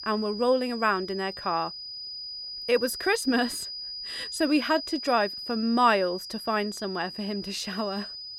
and were rolling around in their car it was christmas so we had to drive for miles to find somewhere for him to shower